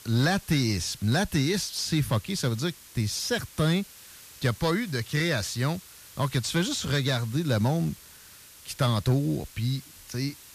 l'athéisme. L'athéisme, c'est fucké. Ça veut dire que tu es certain qu'il n'y a pas eu de création. Alors que tu fais juste regarder le monde qui t'entoure, puis... T'sais,